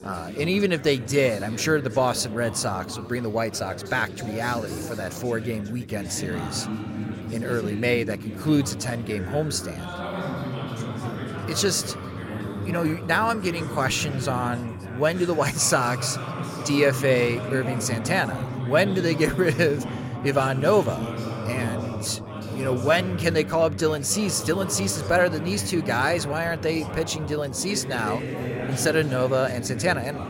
Uh, and even if they did, I'm sure the Boston Red Sox would bring the White Sox back to reality for that four game weekend series in early May that concludes a 10 game homestand. Uh, it's just, you know, now I'm getting questions on when do the White Sox. DFA Irving Santana when do they get rid of Yvonne Nova and you know when can they call up Dylan cease Dylan cease is better than these two guys Why aren't they pitching Dylan cease now instead of Nova and Santana and